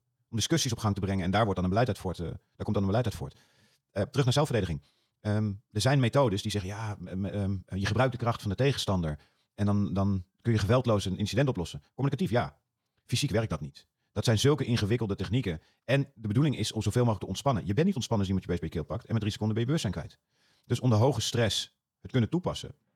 om discussies op gang te brengen en daar wordt dan een beleid uit voort daar komt dan een beleid uit voort. Terug naar zelfverdediging. Er zijn methodes die zeggen. ja, je gebruikt de kracht van de tegenstander. En dan, dan Kun je geweldloos een incident oplossen? Communicatief ja. Fysiek werkt dat niet. Dat zijn zulke ingewikkelde technieken. En de bedoeling is om zoveel mogelijk te ontspannen. Je bent niet ontspannen als iemand je beest bij je keel pakt. En met drie seconden ben je bewustzijn kwijt. Dus onder hoge stress het kunnen toepassen